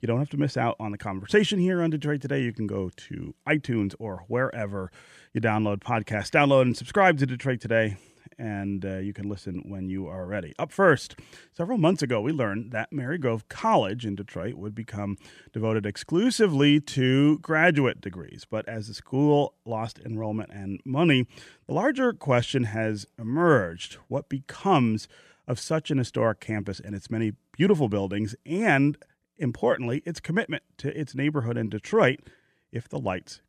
you don't have to miss out on the conversation here on Detroit Today. You can go to iTunes or wherever you download podcasts, download and subscribe to Detroit Today. And uh, you can listen when you are ready. Up first, several months ago, we learned that Mary Grove College in Detroit would become devoted exclusively to graduate degrees. But as the school lost enrollment and money, the larger question has emerged what becomes of such an historic campus and its many beautiful buildings, and importantly, its commitment to its neighborhood in Detroit? If the lights